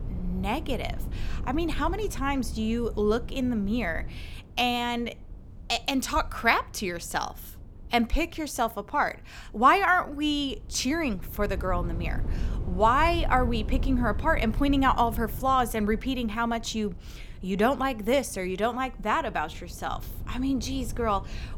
negative i mean how many times do you look in the mirror and and talk crap to yourself and pick yourself apart. Why aren't we cheering for the girl in the mirror? Why are we picking her apart and pointing out all of her flaws and repeating how much you you don't like this or you don't like that about yourself? I mean, geez, girl.